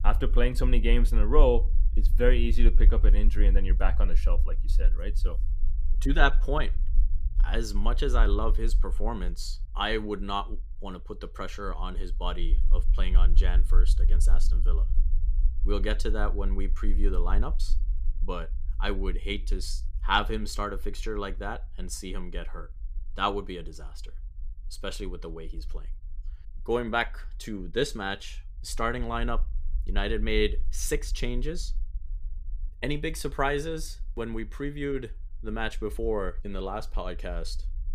after playing so many games in a row? It's very easy to pick up an injury and then you're back on the shelf, like you said, right? So, to that point, as much as I love his performance, I would not want to put the pressure on his body of playing on Jan first against Aston Villa. We'll get to that when we preview the lineups, but I would hate to have him start a fixture like that and see him get hurt. That would be a disaster, especially with the way he's playing. Going back to this match, Starting lineup, United made six changes. Any big surprises? When we previewed the match before in the last podcast,